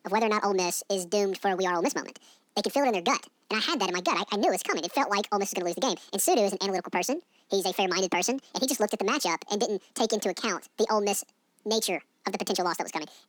of whether or not Ole Miss is doomed for a We Are Ole Miss moment. They can feel it in their gut and i had that in my gut i, I knew it was coming it felt like Ole Miss was going to lose the game and sudu is an analytical person he's a fair-minded person and he just looked at the matchup and didn't take into account the olmos nature of the potential loss that was coming